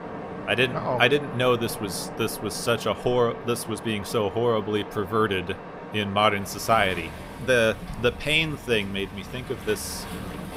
I didn't. Uh-oh. I didn't know this was this was such a hor. This was being so horribly perverted in modern society. the The pain thing made me think of this